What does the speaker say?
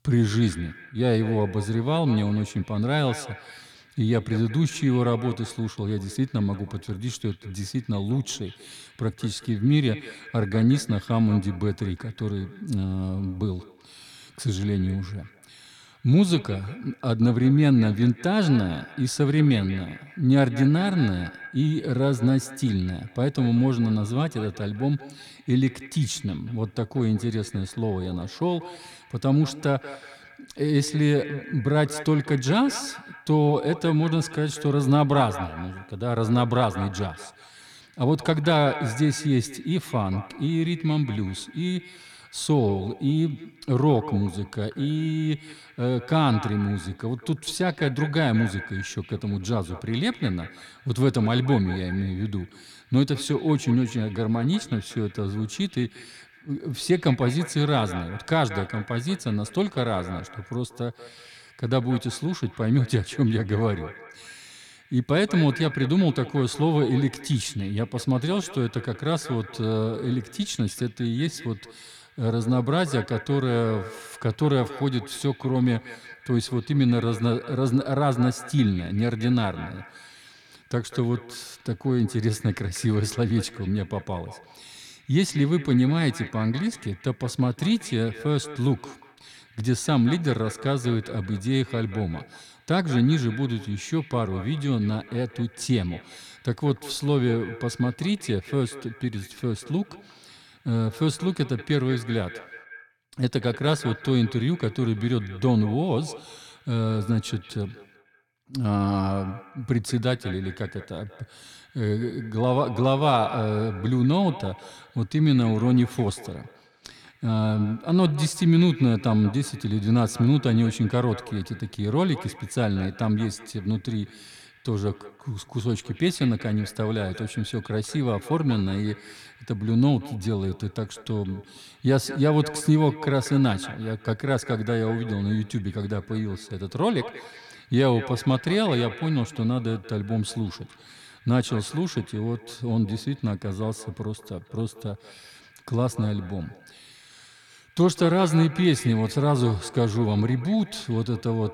при жизни. Я его обозревал, мне он очень понравился и я предыдущие его работы слушал, я действительно могу подтвердить, что это действительно лучший, практически в мире органист на B3, который э, был, к сожалению, уже. Музыка одновременно винтажная и современная, неординарная и разностильная, поэтому можно назвать этот альбом электичным. Вот такое интересное слово я нашел, потому что если брать только джаз то это, можно сказать, что разнообразная музыка, да, разнообразный джаз. А вот когда здесь есть и фанк, и ритмом блюз, и соул, и рок-музыка, и кантри-музыка, э, вот тут всякая другая музыка еще к этому джазу прилеплена, вот в этом альбоме я имею в виду, но это все очень-очень гармонично, все это звучит, и все композиции разные. Вот каждая композиция настолько разная, что просто, когда будете слушать, поймете, о чем я говорю. И поэтому вот я придумал такое слово «электичный». Я посмотрел, что это как раз вот электичность, это и есть вот разнообразие, которое, в которое входит все, кроме... То есть вот именно разно, разно, разностильное, неординарное. Так что вот такое интересное, красивое словечко у меня попалось. Если вы понимаете по-английски, то посмотрите First Look, где сам лидер рассказывает об идеях альбома. Также ниже будут еще пару видео на эту тему. Так вот, в слове посмотрите, First period first look. First look это первый взгляд. Это как раз вот то интервью, которое берет Дон Уз. Значит председатель или как это глава, глава Blue Note вот именно у Рони Фостера. Оно 10-минутное, там 10 или 12 минут, они очень короткие, эти такие ролики специальные, там есть внутри тоже кусочки песенок они вставляют, очень все красиво оформлено, и это Blue Note делает, и так что я, я вот с него как раз и начал, я как раз, когда я увидел на YouTube, когда появился этот ролик, я его посмотрел, и я понял, что надо этот альбом слушать, начал слушать, и вот он действительно оказался просто, просто классный альбом. То, что разные песни, вот сразу скажу вам, ребут, вот это